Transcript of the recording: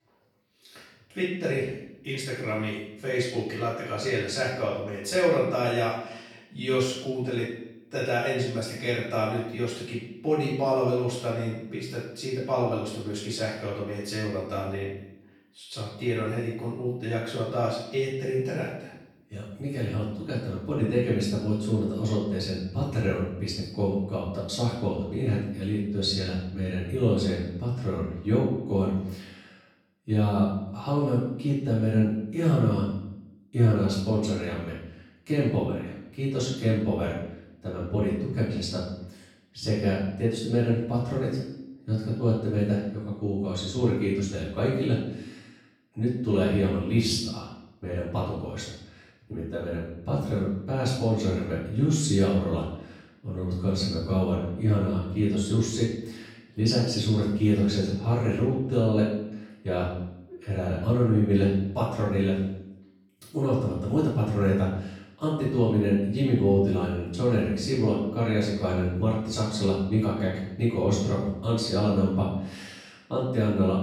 Twitteri, Instagrami, Facebook, laittakaa siellä sähköautomiehet seurantaa ja jos kuuntelit tätä ensimmäistä kertaa nyt jostakin Podipalvelusta, niin pistät siitä palvelusta myöskin sähköautomiehet seurantaan, niin saat tiedon heti, kun uutta jaksoa taas eetterin terähtää. Ja mikäli haluat tukea tämän podin tekemistä, voit suunnata osoitteeseen patreon.com kautta sähköautomiehet ja liittyä siellä meidän iloiseen Patreon-joukkoon. Ja haluamme kiittää meidän ihanaa, ihanaa sponsoriamme Kempoveria. Kiitos Kempover tämän podin tukemisesta. Sekä tietysti meidän patronit, jotka tuotte meitä joka kuukausi. Suuri kiitos teille kaikille. Nyt tulee hieman listaa meidän patukoista. Nimittäin meidän patron, pääsponsorimme Jussi Jaurola on ollut kanssamme jo kauan. Ihanaa, kiitos Jussi. Lisäksi suuret kiitokset Harri Ruuttilalle ja erään anonyymille patronille. Unohtamatta muita patroneita. Antti Tuominen, Jimmy Voutilainen, John Erik Sivula, Kari Asikainen, Martti Saksala, Mika Käk, Niko Ostrov, Anssi Alanampa, Antti Annala,